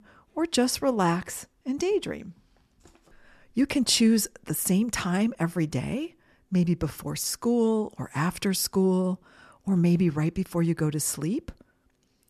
or just relax and daydream. You can choose the same time every day, maybe before school or after school, or maybe right before you go to sleep.